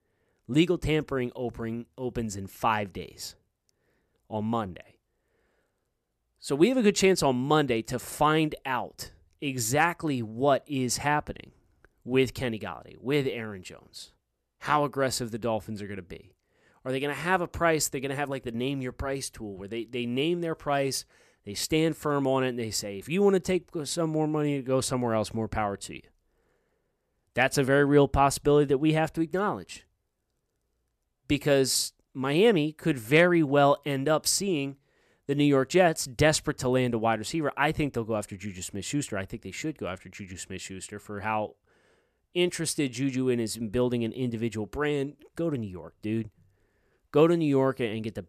Legal tampering opening opens in five days, on Monday. So we have a good chance on Monday to find out exactly what is happening with Kenny Gallaty, with Aaron Jones, how aggressive the Dolphins are going to be. Are they going to have a price? They're going to have like the name your price tool where they they name their price. They stand firm on it, and they say, "If you want to take some more money to go somewhere else, more power to you." That's a very real possibility that we have to acknowledge, because Miami could very well end up seeing the New York Jets desperate to land a wide receiver. I think they'll go after Juju Smith-Schuster. I think they should go after Juju Smith-Schuster for how interested Juju is in building an individual brand. Go to New York, dude. Go to New York and get the